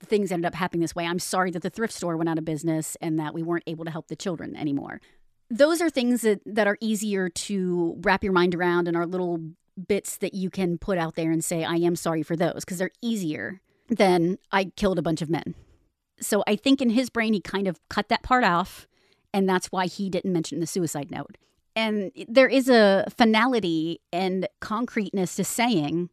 things ended up happening this way. I'm sorry that the thrift store went out of business and that we weren't able to help the children anymore. Those are things that, that are easier to wrap your mind around and are little Bits that you can put out there and say, I am sorry for those, because they're easier than I killed a bunch of men. So I think in his brain, he kind of cut that part off, and that's why he didn't mention the suicide note. And there is a finality and concreteness to saying,